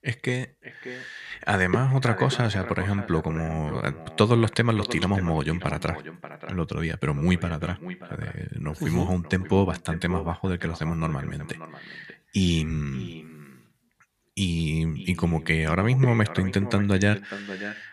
Es que además, otra cosa, o sea, por ejemplo, como todos los temas los tiramos mogollón para atrás el otro día, pero muy para atrás. O sea, de, nos fuimos uh-huh. a un tempo bastante más bajo del que lo hacemos normalmente. Y. Y, y como que ahora mismo me estoy intentando hallar,